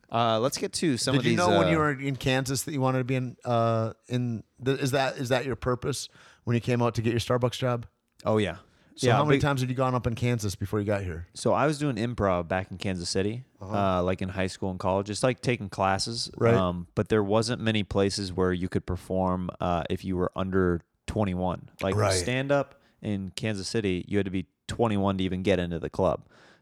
Uh, let's get to some Did of these. Did you know uh, when you were in Kansas that you wanted to be in? Uh, in the, Is that is that your purpose? When you came out to get your Starbucks job, oh yeah. So yeah, how many times have you gone up in Kansas before you got here? So I was doing improv back in Kansas City, uh-huh. uh, like in high school and college, It's like taking classes. Right. Um, but there wasn't many places where you could perform uh, if you were under twenty-one. Like right. stand-up in Kansas City, you had to be twenty-one to even get into the club.